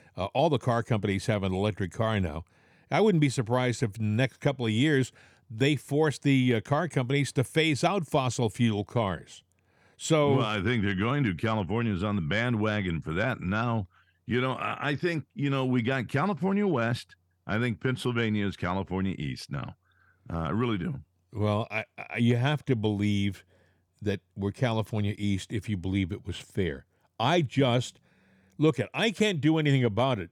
Uh, all the car companies have an electric car now. i wouldn't be surprised if the next couple of years they force the uh, car companies to phase out fossil fuel cars. so well, i think they're going to California's on the bandwagon for that now. you know, i think, you know, we got california west. I think Pennsylvania is California East now. Uh, I really do. Well, I, I you have to believe that we're California East if you believe it was fair. I just look at—I can't do anything about it.